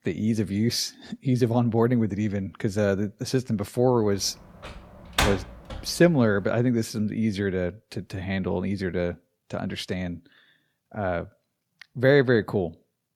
the ease of use, ease of onboarding with it even. Because uh the, the system before was was similar, but I think this is easier to to, to handle and easier to, to understand. Uh very, very cool.